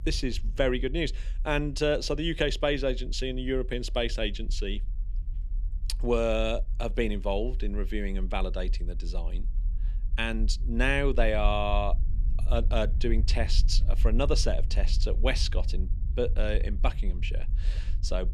this is very good news and uh, so the uk space agency and the european space agency were have been involved in reviewing and validating the design and now they are, uh, are doing tests for another set of tests at Westcott in but uh, in Buckinghamshire, so